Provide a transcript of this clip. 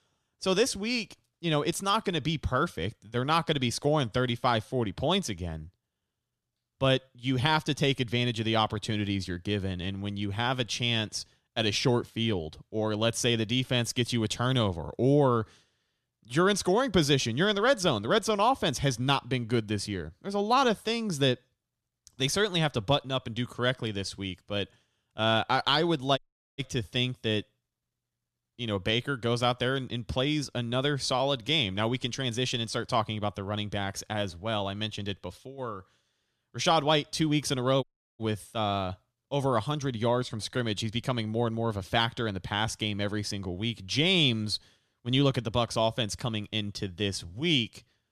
So, this week, you know, it's not going to be perfect, they're not going to be scoring 35 40 points again, but you have to take advantage of the opportunities you're given. And when you have a chance at a short field, or let's say the defense gets you a turnover, or you're in scoring position. You're in the red zone. The red zone offense has not been good this year. There's a lot of things that they certainly have to button up and do correctly this week. But uh, I, I would like to think that you know Baker goes out there and, and plays another solid game. Now we can transition and start talking about the running backs as well. I mentioned it before. Rashad White two weeks in a row with uh, over a hundred yards from scrimmage. He's becoming more and more of a factor in the past game every single week. James. When you look at the Bucks' offense coming into this week,